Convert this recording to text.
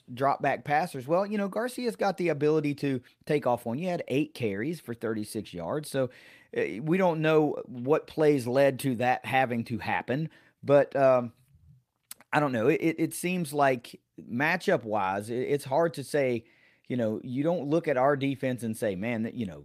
drop back passers. Well, you know Garcia's got the ability to take off one. You had eight carries for thirty six yards. So. We don't know what plays led to that having to happen, but um, I don't know. It, it seems like matchup-wise, it's hard to say. You know, you don't look at our defense and say, "Man, you know,